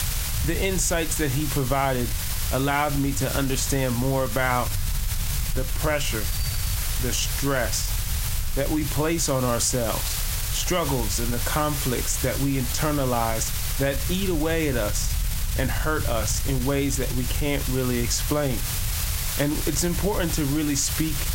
the insights that he provided allowed me to understand more about the pressure, the stress that we place on ourselves. Struggles and the conflicts that we internalize that eat away at us and hurt us in ways that we can't really explain. And it's important to really speak